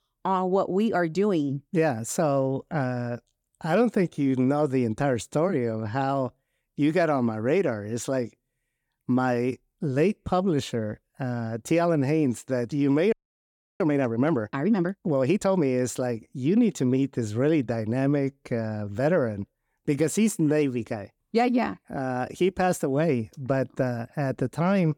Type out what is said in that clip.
on what we are doing yeah so uh, i don't think you know the entire story of how you got on my radar it's like my Late publisher uh, T. Alan Haynes that you may or may not remember. I remember. Well, he told me it's like you need to meet this really dynamic uh, veteran because he's Navy guy. Yeah, yeah. Uh, he passed away, but uh, at the time,